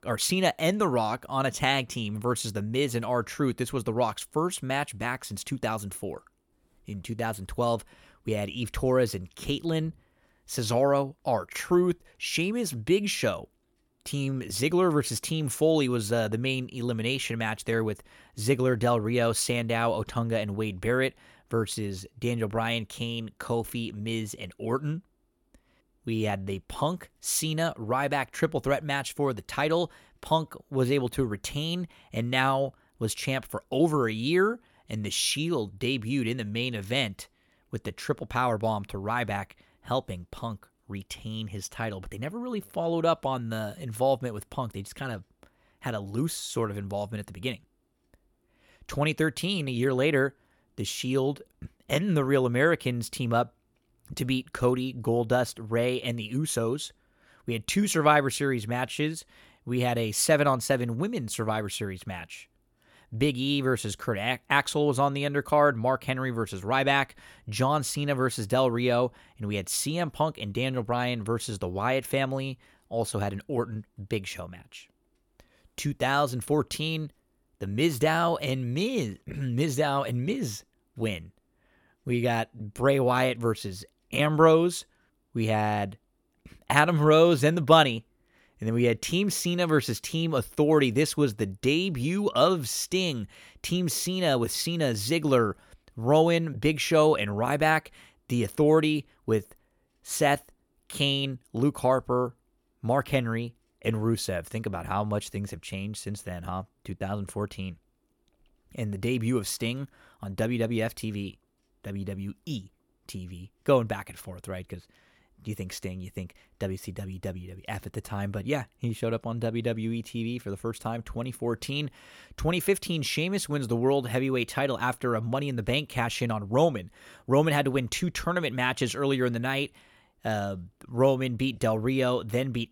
or Cena and The Rock on a tag team versus The Miz and R Truth. This was The Rock's first match back since 2004. In 2012, we had Eve Torres and Caitlyn, Cesaro, R Truth, Sheamus, Big Show. Team Ziggler versus Team Foley was uh, the main elimination match there with Ziggler, Del Rio, Sandow, Otunga, and Wade Barrett versus Daniel Bryan, Kane, Kofi, Miz, and Orton. We had the Punk, Cena, Ryback triple threat match for the title. Punk was able to retain and now was champ for over a year. And the Shield debuted in the main event with the triple power bomb to Ryback, helping Punk. Retain his title, but they never really followed up on the involvement with Punk. They just kind of had a loose sort of involvement at the beginning. 2013, a year later, the Shield and the Real Americans team up to beat Cody, Goldust, Ray, and the Usos. We had two Survivor Series matches, we had a seven on seven women's Survivor Series match. Big E versus Kurt Axel was on the undercard. Mark Henry versus Ryback, John Cena versus Del Rio, and we had CM Punk and Daniel Bryan versus the Wyatt family. Also had an Orton Big Show match. 2014, the Mizdow and Miz Mizdow and Miz win. We got Bray Wyatt versus Ambrose. We had Adam Rose and the Bunny. And then we had Team Cena versus Team Authority. This was the debut of Sting. Team Cena with Cena, Ziggler, Rowan, Big Show, and Ryback. The Authority with Seth, Kane, Luke Harper, Mark Henry, and Rusev. Think about how much things have changed since then, huh? 2014. And the debut of Sting on WWF TV, WWE TV, going back and forth, right? Because. You think Sting, you think WCW, WWF at the time. But yeah, he showed up on WWE TV for the first time, 2014. 2015, Sheamus wins the world heavyweight title after a Money in the Bank cash in on Roman. Roman had to win two tournament matches earlier in the night. Uh, Roman beat Del Rio, then beat